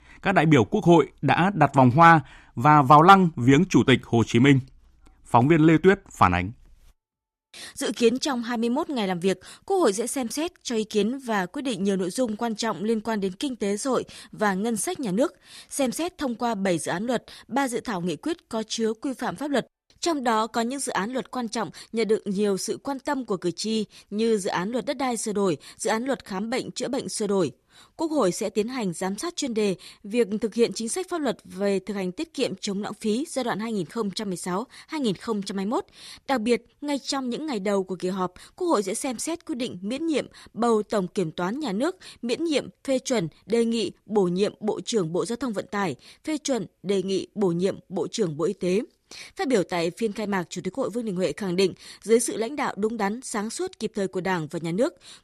các đại biểu Quốc hội đã đặt vòng hoa và vào lăng viếng Chủ tịch Hồ Chí Minh. Phóng viên Lê Tuyết phản ánh Dự kiến trong 21 ngày làm việc, Quốc hội sẽ xem xét, cho ý kiến và quyết định nhiều nội dung quan trọng liên quan đến kinh tế rội và ngân sách nhà nước, xem xét thông qua 7 dự án luật, 3 dự thảo nghị quyết có chứa quy phạm pháp luật, trong đó có những dự án luật quan trọng nhận được nhiều sự quan tâm của cử tri như dự án luật đất đai sửa đổi, dự án luật khám bệnh chữa bệnh sửa đổi. Quốc hội sẽ tiến hành giám sát chuyên đề việc thực hiện chính sách pháp luật về thực hành tiết kiệm chống lãng phí giai đoạn 2016-2021. Đặc biệt, ngay trong những ngày đầu của kỳ họp, Quốc hội sẽ xem xét quyết định miễn nhiệm, bầu Tổng Kiểm toán nhà nước, miễn nhiệm, phê chuẩn đề nghị bổ nhiệm Bộ trưởng Bộ Giao thông vận tải, phê chuẩn đề nghị bổ nhiệm Bộ trưởng Bộ Y tế. Phát biểu tại phiên khai mạc, Chủ tịch quốc Hội Vương Đình Huệ khẳng định, dưới sự lãnh đạo đúng đắn, sáng suốt, kịp thời của Đảng và Nhà nước,